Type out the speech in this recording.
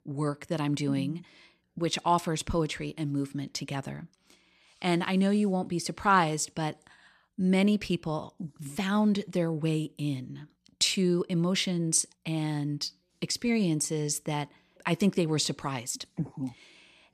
work that I'm doing, which offers poetry and movement together. And I know you won't be surprised, but many people found their way in to emotions and experiences that I think they were surprised. Mm-hmm.